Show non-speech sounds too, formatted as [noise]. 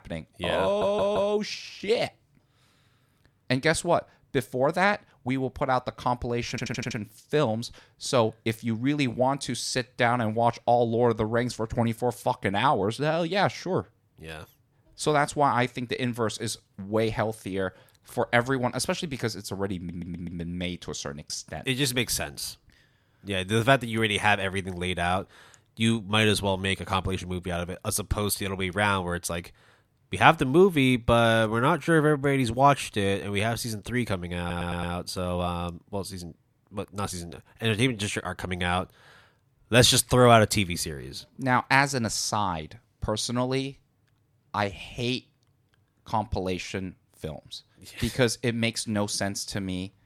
yeah. oh shit and guess what before that, we will put out the compilation films. So, if you really want to sit down and watch all Lord of the Rings for 24 fucking hours, hell yeah, sure. Yeah. So, that's why I think the inverse is way healthier for everyone, especially because it's already been made to a certain extent. It just makes sense. Yeah. The fact that you already have everything laid out, you might as well make a compilation movie out of it as opposed to the other way around where it's like, we have the movie, but we're not sure if everybody's watched it. And we have season three coming out. So, um, well, season, but not season. Two, Entertainment district are coming out. Let's just throw out a TV series. Now, as an aside, personally, I hate compilation films because [laughs] it makes no sense to me.